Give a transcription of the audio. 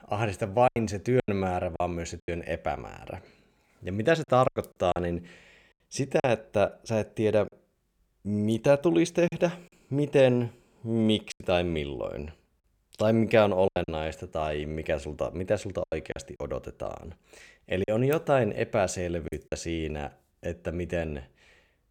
ahdista vain se työn määrä, vaan myös se työn epämäärä. Ja mitä se tarkoittaa, niin sitä, että sä et tiedä, mitä tulisi tehdä, miten, miksi tai milloin tai mikä on olennaista, tai mikä sulta, mitä sulta oikeasti odotetaan. Eli on jotain epäselvyyttä siinä, että miten